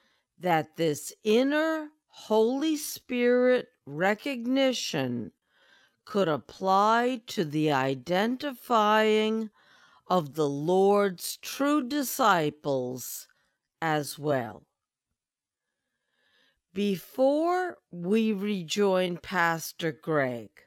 that this inner Holy Spirit recognition could apply to the identifying of the Lord's true disciples as well. Before we rejoin Pastor Greg,